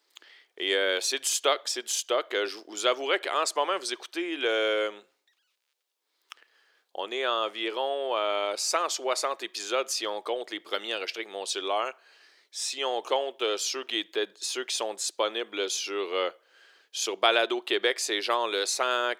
Et euh, c'est du stock, c'est du stock. Euh, je vous avouerai qu'en ce moment, vous écoutez le. On est à environ euh, 160 épisodes si on compte les premiers enregistrés avec mon cellulaire. Si on compte euh, ceux, qui étaient, ceux qui sont disponibles sur, euh, sur Balado Québec, c'est genre le